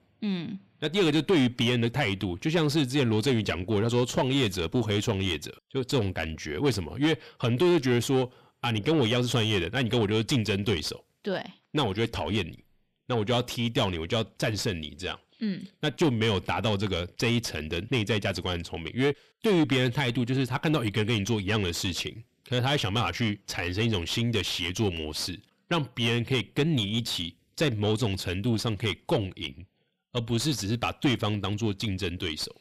。嗯，那第二个就对于别人的态度，就像是之前罗振宇讲过，他说创业者不黑创业者，就这种感觉。为什么？因为很多人都觉得说。啊，你跟我一样是创业的，那你跟我就是竞争对手。对，那我就会讨厌你，那我就要踢掉你，我就要战胜你，这样，嗯，那就没有达到这个这一层的内在价值观很聪明，因为对于别人态度，就是他看到一个人跟你做一样的事情，可是他會想办法去产生一种新的协作模式，让别人可以跟你一起，在某种程度上可以共赢，而不是只是把对方当做竞争对手